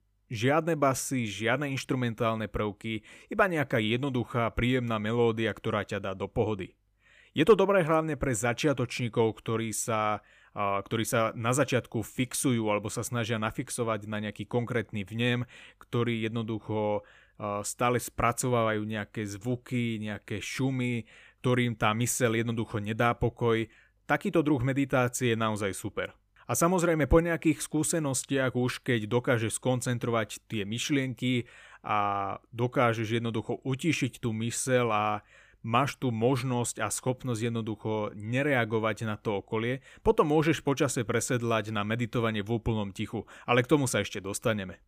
Žiadne basy, žiadne instrumentálne prvky, iba nejaká jednoduchá príjemná melódia, ktorá ťa dá do pohody. Je to dobré hlavne pre začiatočníkov, ktorí sa, ktorí sa na začiatku fixujú alebo sa snažia nafixovať na nejaký konkrétny vnem, ktorí jednoducho stále spracovávajú nejaké zvuky, nejaké šumy, ktorým tá myseľ jednoducho nedá pokoj. Takýto druh meditácie je naozaj super. A samozrejme po nejakých skúsenostiach, už keď dokáže skoncentrovať tie myšlienky a dokážeš jednoducho utišiť tú myseľ a... Máš tu možnosť a schopnosť jednoducho nereagovať na to okolie, potom môžeš počase presedlať na meditovanie v úplnom tichu, ale k tomu sa ešte dostaneme.